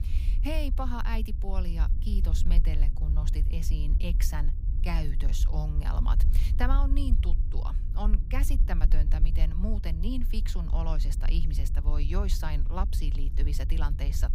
Hei paha äitipuoli ja kiitos Metelle, kun nostit esiin eksän käytösongelmat. Tämä on niin tuttua. On käsittämätöntä, miten muuten niin fiksun oloisesta ihmisestä voi joissain lapsiin liittyvissä tilanteissa